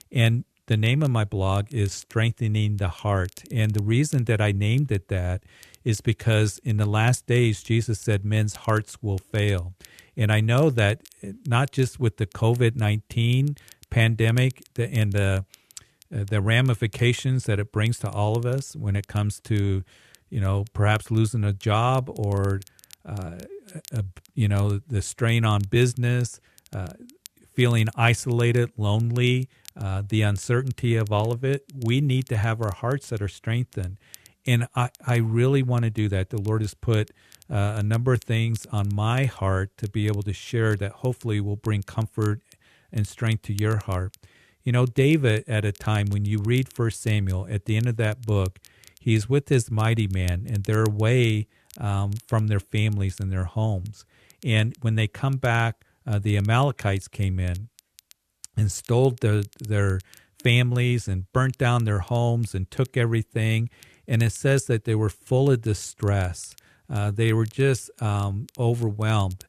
and the name of my blog is strengthening the heart and the reason that i named it that is because in the last days jesus said men's hearts will fail and i know that not just with the covid-19 pandemic and the The ramifications that it brings to all of us when it comes to, you know, perhaps losing a job or, uh, you know, the strain on business, uh, feeling isolated, lonely, uh, the uncertainty of all of it. We need to have our hearts that are strengthened. And I I really want to do that. The Lord has put uh, a number of things on my heart to be able to share that hopefully will bring comfort and strength to your heart. You know David at a time when you read First Samuel at the end of that book, he's with his mighty man and they're away um, from their families and their homes. And when they come back, uh, the Amalekites came in, and stole the, their families and burnt down their homes and took everything. And it says that they were full of distress; uh, they were just um, overwhelmed.